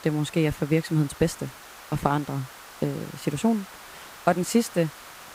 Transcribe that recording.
det måske er for virksomhedens bedste at forandre øh, situationen. Og den sidste,